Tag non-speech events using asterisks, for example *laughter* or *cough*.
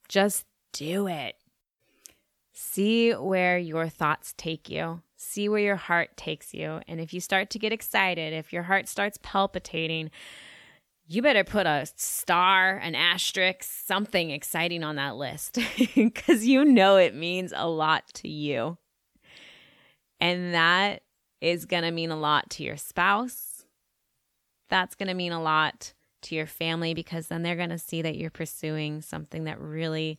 Just do it. See where your thoughts take you. See where your heart takes you. And if you start to get excited, if your heart starts palpitating, you better put a star, an asterisk, something exciting on that list *laughs* because you know it means a lot to you. And that is going to mean a lot to your spouse. That's going to mean a lot. To your family, because then they're gonna see that you're pursuing something that really